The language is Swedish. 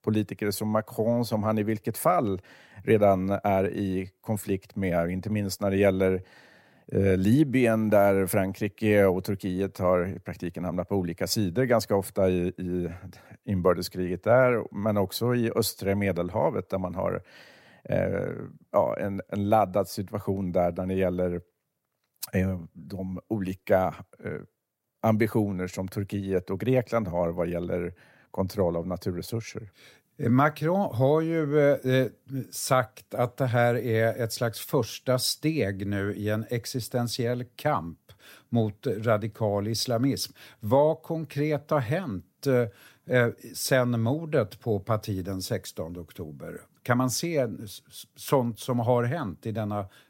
politiker som Macron som han i vilket fall redan är i konflikt med. Inte minst när det gäller eh, Libyen där Frankrike och Turkiet har i praktiken hamnat på olika sidor ganska ofta i, i inbördeskriget där. Men också i östra Medelhavet där man har eh, ja, en, en laddad situation där när det gäller eh, de olika eh, ambitioner som Turkiet och Grekland har vad gäller kontroll av naturresurser. Macron har ju eh, sagt att det här är ett slags första steg nu i en existentiell kamp mot radikal islamism. Vad konkret har hänt eh, sedan mordet på Parti den 16 oktober? Kan man se sånt som har hänt i denna